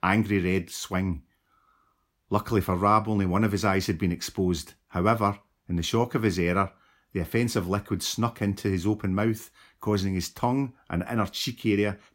angry red swing. Luckily for Rab, only one of his eyes had been exposed. However, in the shock of his error, the offensive liquid snuck into his open mouth, causing his tongue and inner cheek area